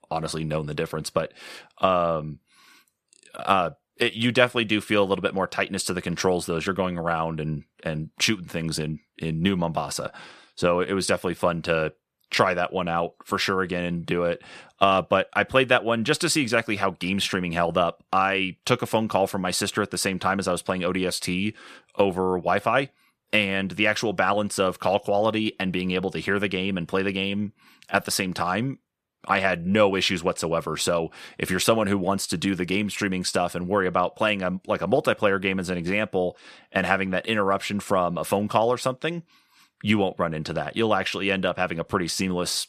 honestly known the difference, but. Um, uh, it, you definitely do feel a little bit more tightness to the controls, though, as you're going around and, and shooting things in, in New Mombasa. So it was definitely fun to try that one out for sure again and do it. Uh, but I played that one just to see exactly how game streaming held up. I took a phone call from my sister at the same time as I was playing ODST over Wi Fi. And the actual balance of call quality and being able to hear the game and play the game at the same time. I had no issues whatsoever. So, if you're someone who wants to do the game streaming stuff and worry about playing a like a multiplayer game, as an example, and having that interruption from a phone call or something, you won't run into that. You'll actually end up having a pretty seamless